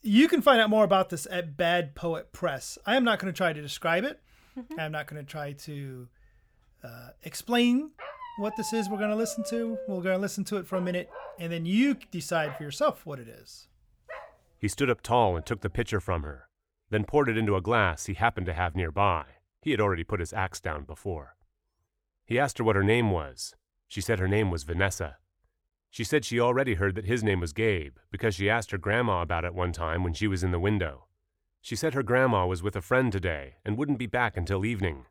you can find out more about this at Bad Poet Press. I am not going to try to describe it. Mm-hmm. I'm not going to try to uh, explain what this is. We're going to listen to. We're going to listen to it for a minute, and then you decide for yourself what it is. He stood up tall and took the pitcher from her, then poured it into a glass he happened to have nearby. He had already put his axe down before. He asked her what her name was. She said her name was Vanessa. She said she already heard that his name was Gabe because she asked her grandma about it one time when she was in the window. She said her grandma was with a friend today and wouldn't be back until evening.